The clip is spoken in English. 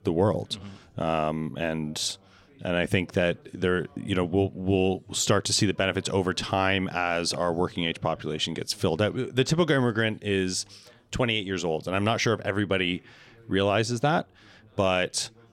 the world, mm-hmm. um, and and I think that there, you know, we'll we'll start to see the benefits over time as our working age population gets filled out. The typical immigrant is twenty eight years old, and I'm not sure if everybody realizes that, but